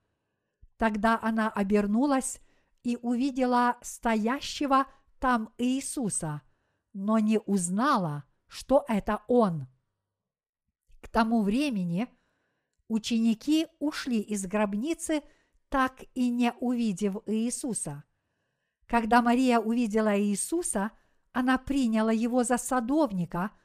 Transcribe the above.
Тогда она обернулась и увидела стоящего там Иисуса, но не узнала, что это Он. К тому времени ученики ушли из гробницы, так и не увидев Иисуса. Когда Мария увидела Иисуса, она приняла Его за садовника